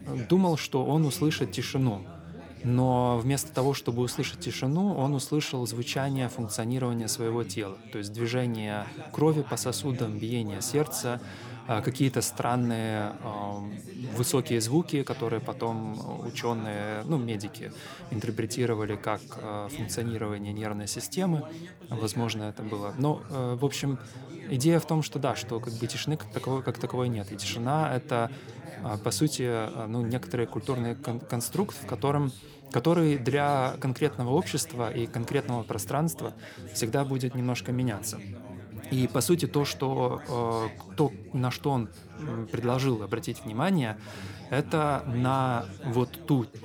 э, думал, что он услышит тишину. Но вместо того, чтобы услышать тишину, он услышал звучание функционирования своего тела. То есть движение крови по сосудам, биение сердца, какие-то странные высокие звуки, которые потом ученые, ну медики, интерпретировали как функционирование нервной системы. Возможно это было. Но, в общем, идея в том, что да, что как бы тишины как таковой, как таковой нет. И тишина это по сути, ну, некоторый культурный конструкт, в котором, который для конкретного общества и конкретного пространства всегда будет немножко меняться. И, по сути, то, что, то, на что он предложил обратить внимание, это на вот ту